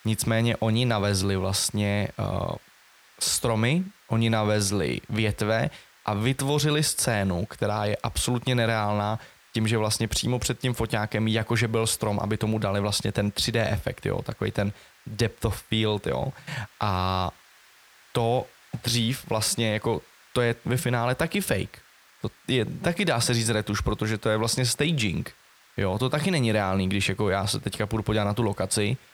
Nicméně oni navezli vlastně uh, stromy, oni navezli větve a vytvořili scénu, která je absolutně nereálná, tím, že vlastně přímo před tím fotákem, jakože byl strom, aby tomu dali vlastně ten 3D efekt, jo, takový ten depth of field, jo. A to dřív vlastně, jako to je ve finále taky fake. To je taky dá se říct retuš, protože to je vlastně staging, jo. To taky není reálný, když jako já se teďka půjdu podívat na tu lokaci